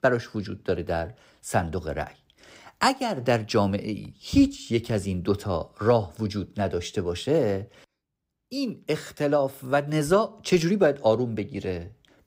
براش وجود داره در صندوق رأی اگر در جامعه هیچ یک از این دوتا راه وجود نداشته باشه این اختلاف و نزاع چجوری باید آروم بگیره؟